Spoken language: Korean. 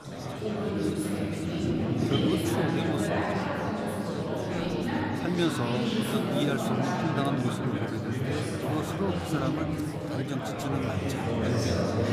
어, 제가 마음에 새기고 있습니다. 뭐, 결국은 추억의 모습이죠. 살면서 어떤 이해할 수 없는 황당한 모습을 보게 될때 그것으로 그 사람을 단정 짓지는 말자 하는 게